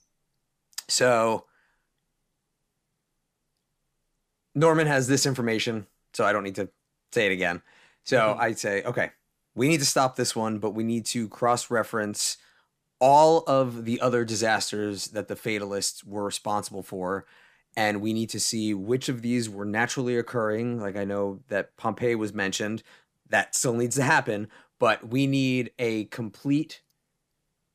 So Norman has this information, so I don't need to say it again. So mm-hmm. I'd say, okay, we need to stop this one, but we need to cross reference all of the other disasters that the fatalists were responsible for. And we need to see which of these were naturally occurring. Like I know that Pompeii was mentioned, that still needs to happen, but we need a complete